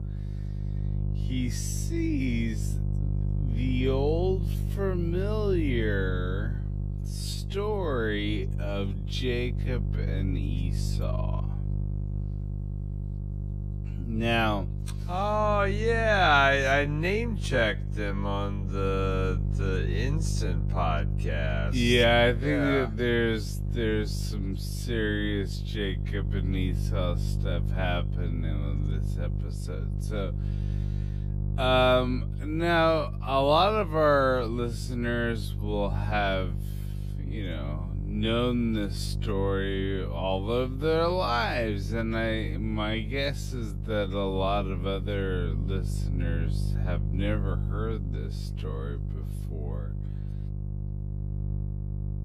He sees the old familiar story of Jacob and Esau. Now, oh yeah, I, I name checked them on the the instant podcast. Yeah, I think yeah. that there's there's some serious Jacob and Esau stuff happening in this episode. So um now, a lot of our listeners will have you know known this story all of their lives, and I my guess is that a lot of other listeners have never heard this story before.